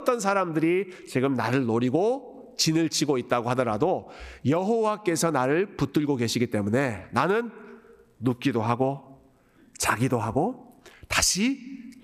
사람들이 지금 나를 노리고 진을 치고 있다고 하더라도 여호와께서 나를 붙들고 계시기 때문에 나는 눕기도 하고 자기도 하고 다시